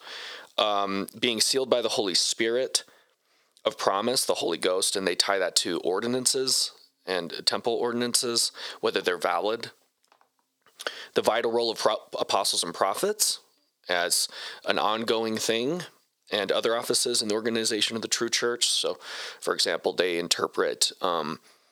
being sealed by the holy spirit of promise the holy ghost and they tie that to ordinances and temple ordinances whether they're valid the vital role of pro- apostles and prophets as an ongoing thing and other offices in the organization of the true church. so for example, they interpret um,